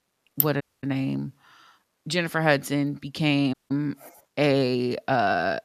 what a name, Jennifer Hudson became a